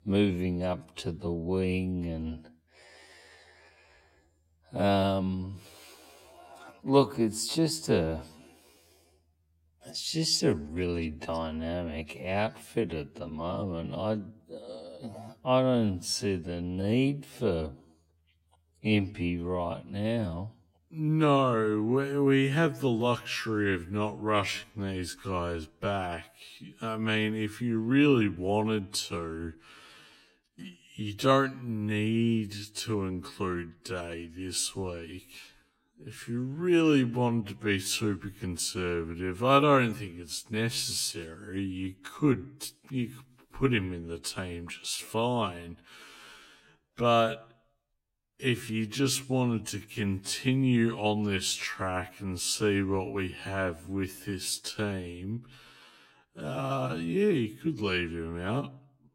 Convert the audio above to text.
moving up to the wing and um, look it's just a it's just a really dynamic outfit at the moment. I, I don't see the need for Impy right now. No, we have the luxury of not rushing these guys back. I mean, if you really wanted to, you don't need to include Day this week. If you really wanted to be super conservative, I don't think it's necessary. You could you could put him in the team just fine, but if you just wanted to continue on this track and see what we have with this team, uh yeah, you could leave him out.